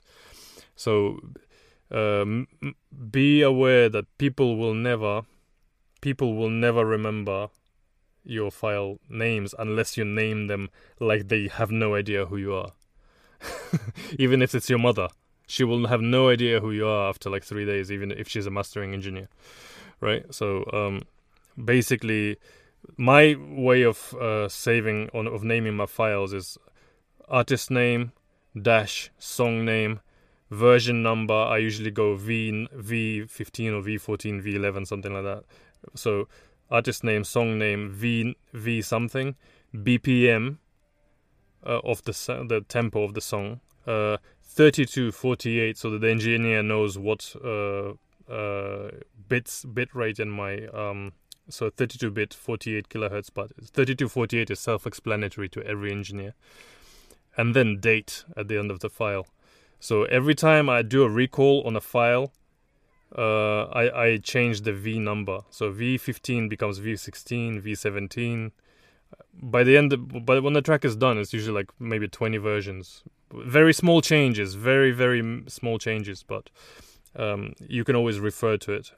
So um, be aware that people will never... People will never remember your file names unless you name them like they have no idea who you are. even if it's your mother. She will have no idea who you are after like three days, even if she's a mastering engineer. Right? So um, basically my way of uh, saving or of naming my files is artist name dash song name version number i usually go v v 15 or v 14 v11 something like that so artist name song name v v something bpm uh, of the the tempo of the song uh 3248 so that the engineer knows what uh, uh, bits bit rate in my um, so 32 bit, 48 kilohertz, but 32 48 is self-explanatory to every engineer. And then date at the end of the file. So every time I do a recall on a file, uh, I, I change the V number. So V15 becomes V16, V17. By the end, but when the track is done, it's usually like maybe 20 versions. Very small changes, very very small changes, but. Um, you can always refer to it